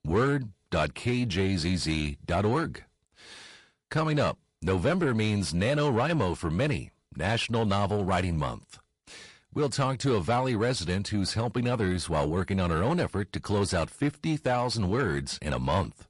word.kjzz.org. Coming up, November means NaNoWriMo for many, National Novel Writing Month. We'll talk to a Valley resident who's helping others while working on her own effort to close out 50,000 words in a month.